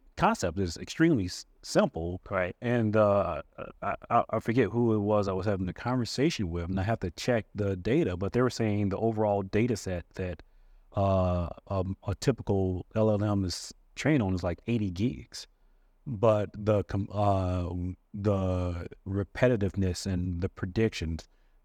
concept is extremely simple. right? And uh, I, I forget who it was I was having the conversation with, and I have to check the data, but they were saying the overall data set that uh, a, a typical LLM is trained on is like 80 gigs. But the, uh, the repetitiveness and the predictions,